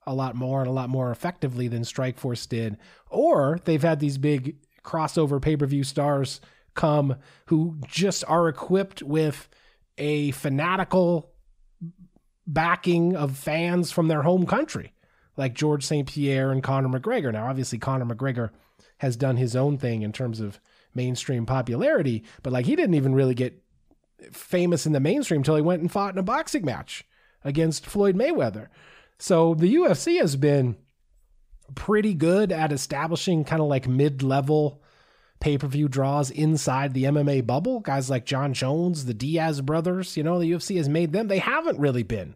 a lot more and a lot more effectively than Strikeforce did. Or they've had these big crossover pay per view stars come who just are equipped with a fanatical backing of fans from their home country, like George St. Pierre and Conor McGregor. Now, obviously, Conor McGregor has done his own thing in terms of mainstream popularity, but like he didn't even really get. Famous in the mainstream until he went and fought in a boxing match against Floyd Mayweather. So the UFC has been pretty good at establishing kind of like mid-level pay-per-view draws inside the MMA bubble. Guys like John Jones, the Diaz brothers, you know, the UFC has made them. They haven't really been